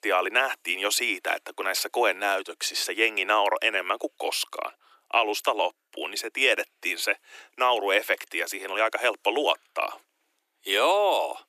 nähtiin jo siitä, että kun näissä koenäytöksissä jengi nauro enemmän kuin koskaan alusta loppuun, niin se tiedettiin se nauruefekti ja siihen oli aika helppo luottaa. Joo.